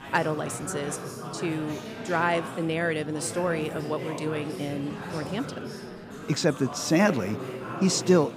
idle licenses to drive the narrative and the story of what we're doing in Northampton. Except that sadly. He still